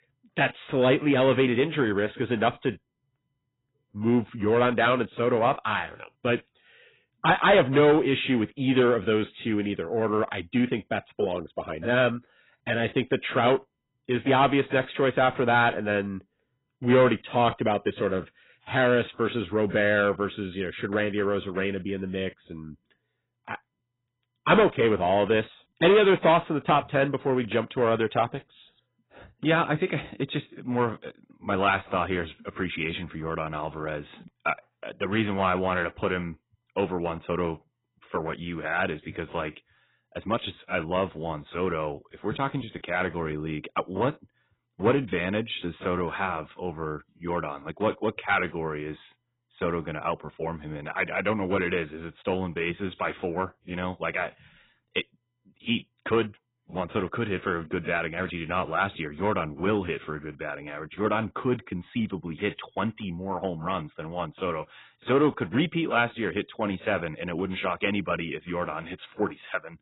that slightly elevated injury risk is enough to move Jordan down and Soto up. I don't know. But I-, I have no issue with either of those two in either order. I do think Betts belongs behind them. And I think that Trout is the obvious next choice after that. And then. We already talked about this sort of Harris versus Robert versus, you know, should Randy or Rosa Reina be in the mix? And I, I'm OK with all of this. Any other thoughts on the top 10 before we jump to our other topics? Yeah, I think it's just more of my last thought here is appreciation for Jordan Alvarez. Uh, the reason why I wanted to put him over Juan Soto for what you had is because, like, as much as I love Juan Soto, if we're talking just a category league, what... What advantage does Soto have over Jordan? Like what, what category is Soto gonna outperform him in? I, I don't know what it is. Is it stolen bases by four? You know? Like I it he could Juan Soto could hit for a good batting average. He did not last year. Jordan will hit for a good batting average. Jordan could conceivably hit 20 more home runs than Juan Soto. Soto could repeat last year, hit 27, and it wouldn't shock anybody if Jordan hits 47.